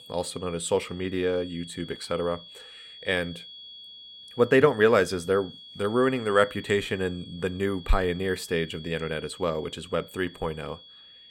also known as social media youtube etc and what they don't realize is they're they're ruining the reputation in the new pioneer stage of the internet as well which is web